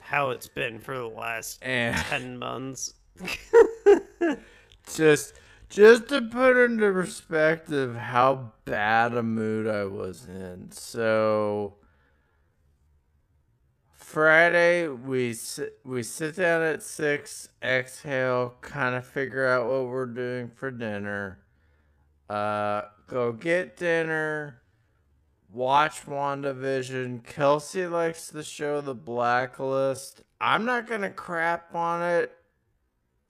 how it's been for the last 10 months just just to put into perspective how bad a mood I was in so, Friday, we, we sit down at six, exhale, kind of figure out what we're doing for dinner, uh, go get dinner, watch WandaVision. Kelsey likes the show The Blacklist. I'm not going to crap on it.